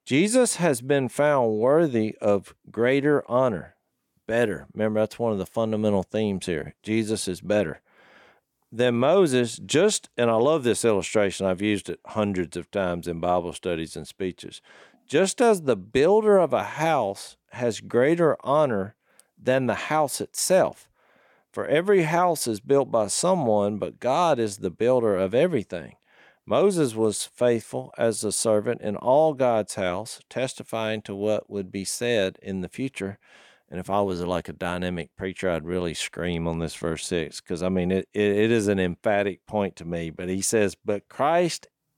Jesus has been found worthy of greater honor. Better. Remember, that's one of the fundamental themes here. Jesus is better than Moses, just, and I love this illustration. I've used it hundreds of times in Bible studies and speeches. Just as the builder of a house has greater honor than the house itself. For every house is built by someone, but God is the builder of everything. Moses was faithful as a servant in all God's house, testifying to what would be said in the future. And if I was like a dynamic preacher, I'd really scream on this verse six because I mean, it, it is an emphatic point to me. But he says, But Christ